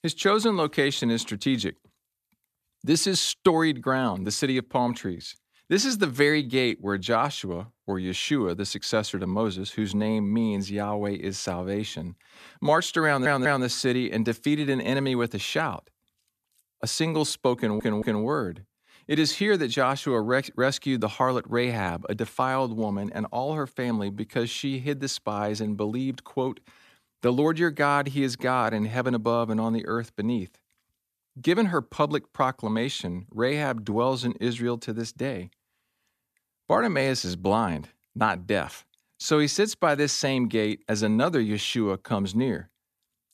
His chosen location is strategic. This is storied ground, the city of palm trees. This is the very gate where Joshua, or Yeshua, the successor to Moses whose name means Yahweh is salvation, marched around the city and defeated an enemy with a shout, a single spoken word. It is here that Joshua re- rescued the harlot Rahab, a defiled woman and all her family because she hid the spies and believed, quote, "The Lord your God, he is God in heaven above and on the earth beneath." Given her public proclamation, Rahab dwells in Israel to this day. Bartimaeus is blind, not deaf, so he sits by this same gate as another Yeshua comes near.